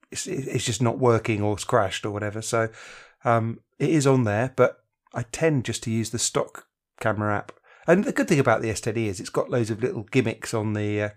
it's it's just not working or it's crashed or whatever. So um, it is on there, but I tend just to use the stock camera app. And the good thing about the S10 is it's got loads of little gimmicks on the